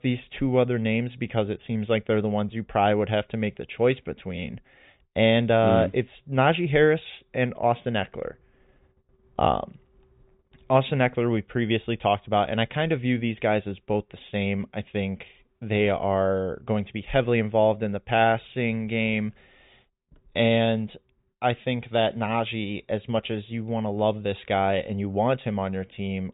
these two other names because it seems like they're the ones you probably would have to make the choice between and uh mm-hmm. it's naji harris and austin eckler um Austin Eckler, we previously talked about, and I kind of view these guys as both the same. I think they are going to be heavily involved in the passing game, and I think that Najee. As much as you want to love this guy and you want him on your team,